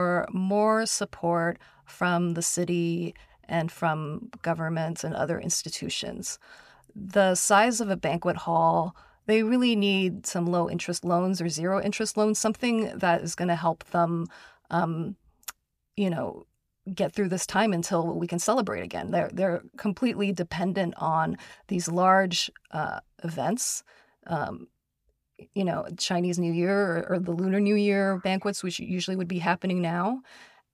more support from the city and from governments and other institutions. The size of a banquet hall, they really need some low interest loans or zero interest loans, something that is going to help them, um, you know, get through this time until we can celebrate again. They're, they're completely dependent on these large, uh, events, um, you know, Chinese New Year or, or the Lunar New Year banquets, which usually would be happening now.